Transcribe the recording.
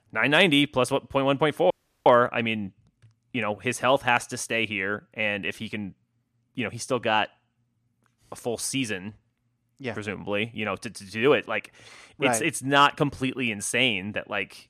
nine ninety plus plus point one point four. I mean, you know his health has to stay here, and if he can, you know he's still got a full season. Yeah. Presumably, you know to, to do it. Like, it's right. it's not completely insane that like,